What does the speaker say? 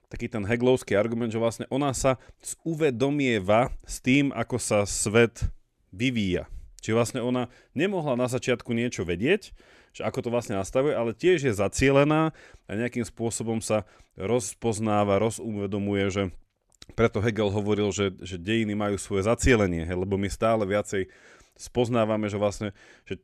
taký ten heglovský argument, že vlastne ona sa uvedomieva s tým, ako sa svet vyvíja. Čiže vlastne ona nemohla na začiatku niečo vedieť, že ako to vlastne nastavuje, ale tiež je zacielená a nejakým spôsobom sa rozpoznáva, rozuvedomuje, že preto Hegel hovoril, že, že dejiny majú svoje zacielenie, lebo my stále viacej spoznávame, že vlastne, že